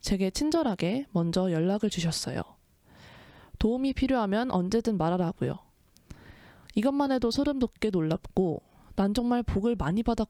제게 친절하게 먼저 연락을 주셨어요. 도움이 필요하면 언제든 말하라고요. 이것만 해도 소름돋게 놀랍고, 난 정말 복을 많이